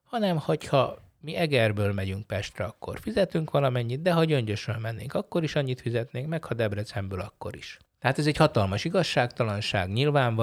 hanem hogyha mi Egerből megyünk Pestre, akkor fizetünk valamennyit, de ha Gyöngyösről mennénk, akkor is annyit fizetnénk meg, ha Debrecenből, akkor is. Tehát ez egy hatalmas igazságtalanság.